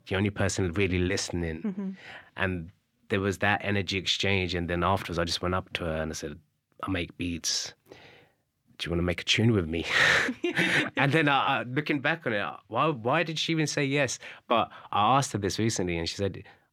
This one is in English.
the only person really listening, mm-hmm. and there was that energy exchange. And then afterwards, I just went up to her and I said, "I make beats. Do you want to make a tune with me?" and then I, looking back on it, why, why did she even say yes? But I asked her this recently, and she said